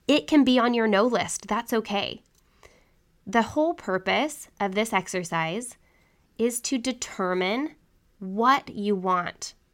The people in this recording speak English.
It can be on your no list. That's okay. The whole purpose of this exercise is to determine. What you want